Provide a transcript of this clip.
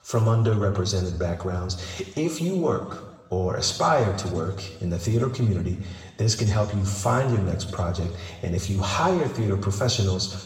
from underrepresented backgrounds. If you work or aspire to work in the theater community. This can help you find your next project. And if you hire theater professionals,